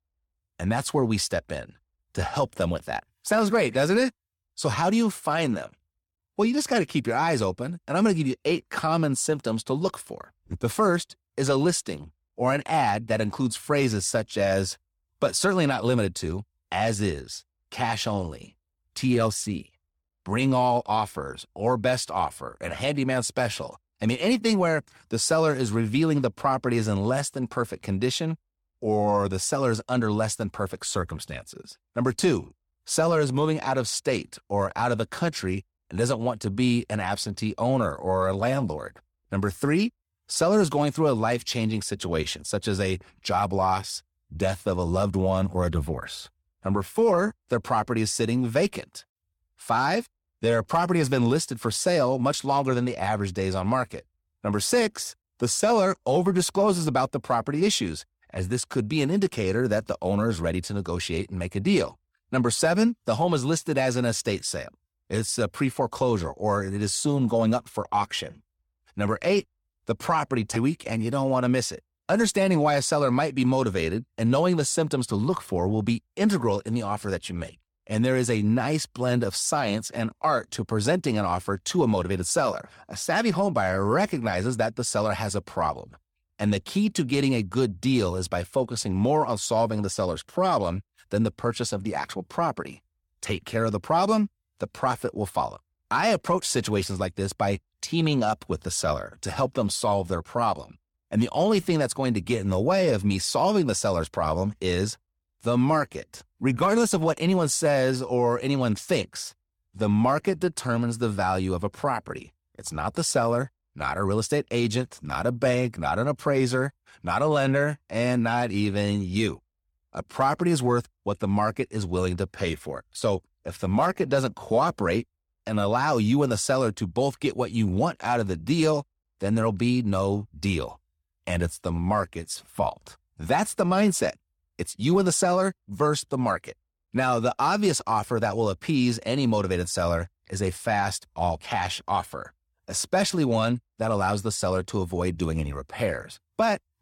and that's where we step in to help them with that sounds great doesn't it so how do you find them well, you just got to keep your eyes open, and I'm going to give you eight common symptoms to look for. The first is a listing or an ad that includes phrases such as, but certainly not limited to, as is, cash only, TLC, bring all offers or best offer, and handyman special. I mean, anything where the seller is revealing the property is in less than perfect condition or the seller is under less than perfect circumstances. Number two, seller is moving out of state or out of the country. And doesn't want to be an absentee owner or a landlord. Number three, seller is going through a life-changing situation, such as a job loss, death of a loved one, or a divorce. Number four, their property is sitting vacant. Five, their property has been listed for sale much longer than the average days on market. Number six, the seller over-discloses about the property issues, as this could be an indicator that the owner is ready to negotiate and make a deal. Number seven, the home is listed as an estate sale it's a pre-foreclosure or it is soon going up for auction number eight the property is weak and you don't want to miss it understanding why a seller might be motivated and knowing the symptoms to look for will be integral in the offer that you make and there is a nice blend of science and art to presenting an offer to a motivated seller a savvy homebuyer recognizes that the seller has a problem and the key to getting a good deal is by focusing more on solving the seller's problem than the purchase of the actual property take care of the problem the profit will follow. I approach situations like this by teaming up with the seller to help them solve their problem. And the only thing that's going to get in the way of me solving the seller's problem is the market. Regardless of what anyone says or anyone thinks, the market determines the value of a property. It's not the seller, not a real estate agent, not a bank, not an appraiser, not a lender, and not even you. A property is worth what the market is willing to pay for. So, if the market doesn't cooperate and allow you and the seller to both get what you want out of the deal, then there'll be no deal. And it's the market's fault. That's the mindset. It's you and the seller versus the market. Now, the obvious offer that will appease any motivated seller is a fast, all cash offer, especially one that allows the seller to avoid doing any repairs. But